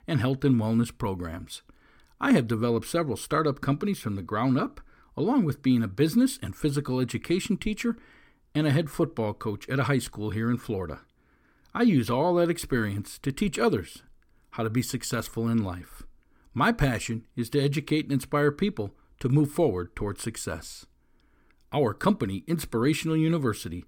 and health and wellness programs. I have developed several startup companies from the ground up, along with being a business and physical education teacher and a head football coach at a high school here in Florida. I use all that experience to teach others how to be successful in life. My passion is to educate and inspire people to move forward towards success our company inspirational university